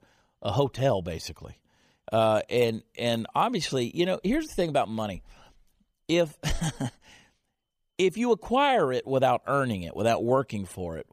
a hotel basically uh and and obviously you know here's the thing about money if if you acquire it without earning it without working for it